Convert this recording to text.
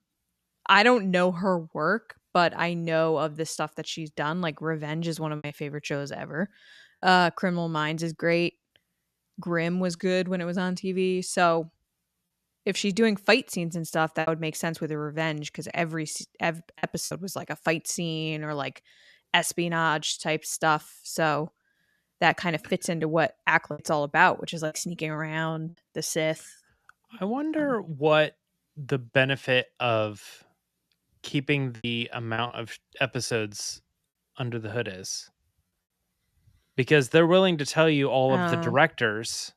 I don't know her work, but I know of the stuff that she's done. Like, Revenge is one of my favorite shows ever. Uh, Criminal Minds is great. Grimm was good when it was on TV. So if she's doing fight scenes and stuff, that would make sense with a revenge because every ev- episode was like a fight scene or like espionage type stuff. So that kind of fits into what Acklite's all about, which is like sneaking around the Sith. I wonder um, what the benefit of keeping the amount of episodes under the hood is. Because they're willing to tell you all um, of the director's